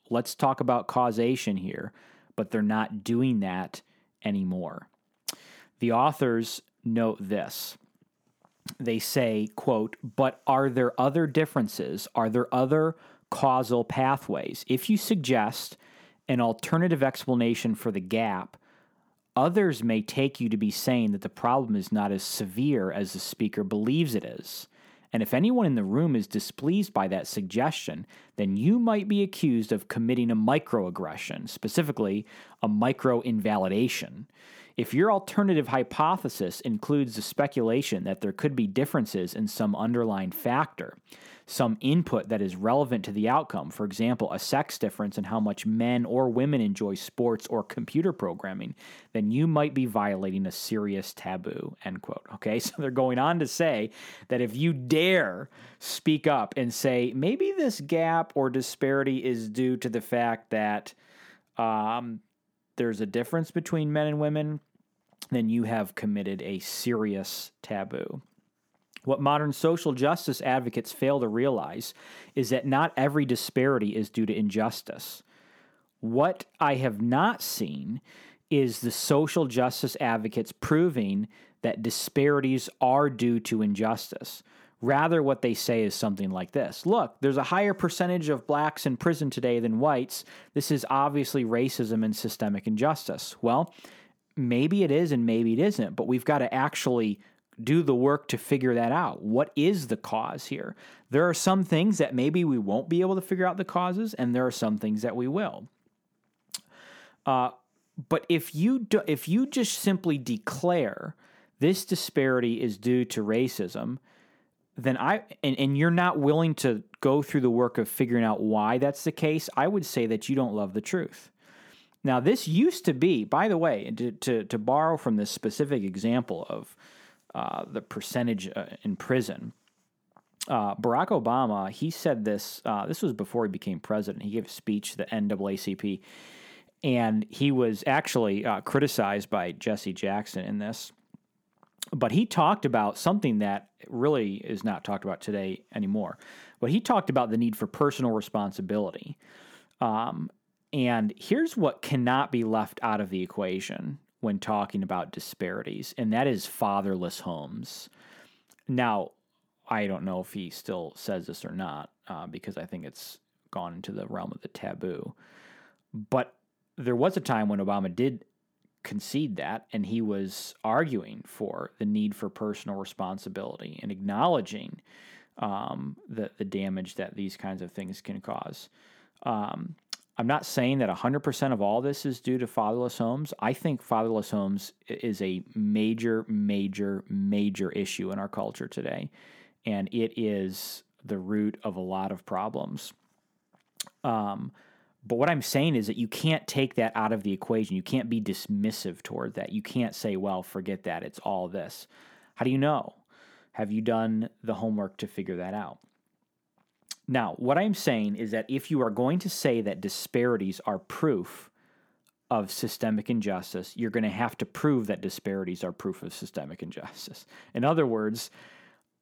let's talk about causation here but they're not doing that anymore the authors note this they say quote but are there other differences are there other causal pathways. If you suggest an alternative explanation for the gap, others may take you to be saying that the problem is not as severe as the speaker believes it is. And if anyone in the room is displeased by that suggestion, then you might be accused of committing a microaggression, specifically a microinvalidation if your alternative hypothesis includes the speculation that there could be differences in some underlying factor some input that is relevant to the outcome for example a sex difference in how much men or women enjoy sports or computer programming then you might be violating a serious taboo end quote okay so they're going on to say that if you dare speak up and say maybe this gap or disparity is due to the fact that um, there's a difference between men and women, then you have committed a serious taboo. What modern social justice advocates fail to realize is that not every disparity is due to injustice. What I have not seen is the social justice advocates proving that disparities are due to injustice. Rather, what they say is something like this Look, there's a higher percentage of blacks in prison today than whites. This is obviously racism and systemic injustice. Well, maybe it is and maybe it isn't, but we've got to actually do the work to figure that out. What is the cause here? There are some things that maybe we won't be able to figure out the causes, and there are some things that we will. Uh, but if you, do, if you just simply declare this disparity is due to racism, then I and, and you're not willing to go through the work of figuring out why that's the case. I would say that you don't love the truth. Now this used to be, by the way, to to, to borrow from this specific example of uh, the percentage uh, in prison. Uh, Barack Obama, he said this. Uh, this was before he became president. He gave a speech to the NAACP, and he was actually uh, criticized by Jesse Jackson in this. But he talked about something that really is not talked about today anymore. But he talked about the need for personal responsibility. Um, and here's what cannot be left out of the equation when talking about disparities, and that is fatherless homes. Now, I don't know if he still says this or not, uh, because I think it's gone into the realm of the taboo. But there was a time when Obama did. Concede that, and he was arguing for the need for personal responsibility and acknowledging um, the, the damage that these kinds of things can cause. Um, I'm not saying that 100% of all this is due to fatherless homes. I think fatherless homes is a major, major, major issue in our culture today, and it is the root of a lot of problems. Um, but what I'm saying is that you can't take that out of the equation. You can't be dismissive toward that. You can't say, well, forget that. It's all this. How do you know? Have you done the homework to figure that out? Now, what I'm saying is that if you are going to say that disparities are proof of systemic injustice, you're going to have to prove that disparities are proof of systemic injustice. In other words,